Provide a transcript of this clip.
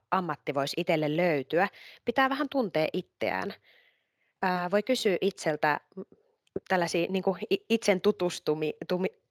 ammatti voisi itselle löytyä, pitää vähän tuntea itseään. Voi kysyä itseltä tällaisia niin itsen